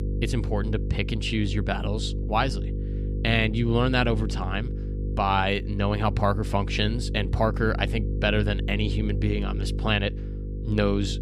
it's important to pick and choose your battles wisely. And you learn that over time by knowing how Parker functions and Parker I think better than any human being on this planet knows